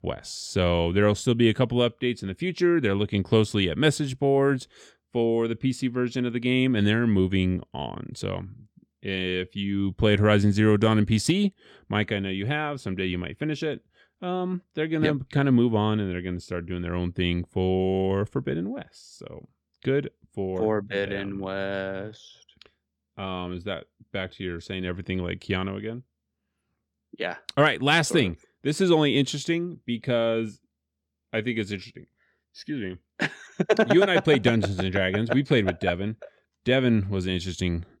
West. So there will still be a couple updates in the future. They're looking closely at message boards for the PC version of the game, and they're moving on. So. If you played Horizon Zero Dawn and PC, Mike, I know you have. Someday you might finish it. Um, they're going to yep. kind of move on and they're going to start doing their own thing for Forbidden West. So good for Forbidden them. West. Um, is that back to your saying everything like Keanu again? Yeah. All right. Last thing. Of. This is only interesting because I think it's interesting. Excuse me. you and I played Dungeons and Dragons, we played with Devin. Devin was an interesting.